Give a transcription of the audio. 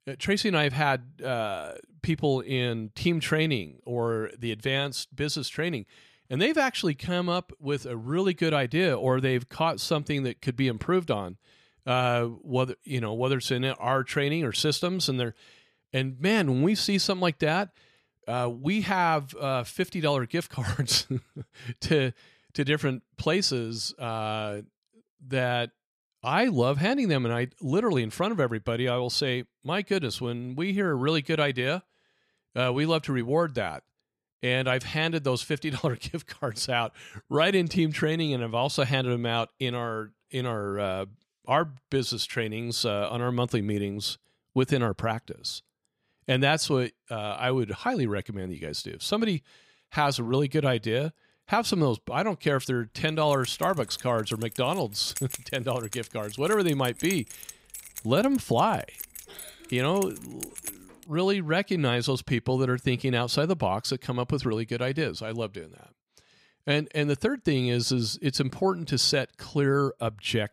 Tracy and I have had uh, people in team training or the advanced business training, and they've actually come up with a really good idea or they've caught something that could be improved on uh whether you know whether it's in our training or systems and they and man when we see something like that uh we have uh $50 gift cards to to different places uh that I love handing them and I literally in front of everybody I will say my goodness when we hear a really good idea uh we love to reward that and I've handed those $50 gift cards out right in team training and I've also handed them out in our in our uh, our business trainings uh, on our monthly meetings within our practice and that's what uh, i would highly recommend that you guys do if somebody has a really good idea have some of those i don't care if they're $10 starbucks cards or mcdonald's $10 gift cards whatever they might be let them fly you know really recognize those people that are thinking outside the box that come up with really good ideas i love doing that and and the third thing is is it's important to set clear